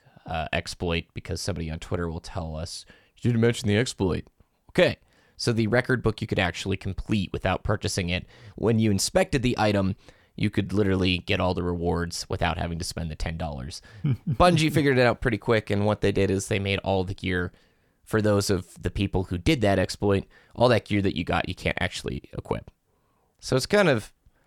Uh, exploit because somebody on twitter will tell us you didn't mention the exploit okay so the record book you could actually complete without purchasing it when you inspected the item you could literally get all the rewards without having to spend the $10 bungie figured it out pretty quick and what they did is they made all the gear for those of the people who did that exploit all that gear that you got you can't actually equip so it's kind of